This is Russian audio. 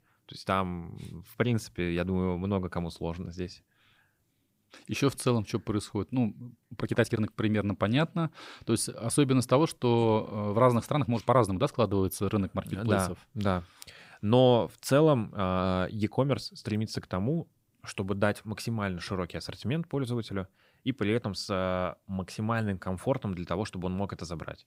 То есть там, в принципе, я думаю, много кому сложно здесь. Еще в целом что происходит? Ну, про китайский рынок примерно понятно. То есть особенно того, что в разных странах может по-разному да, складывается рынок маркетплейсов. да. да. Но в целом e-commerce стремится к тому, чтобы дать максимально широкий ассортимент пользователю и при этом с максимальным комфортом для того, чтобы он мог это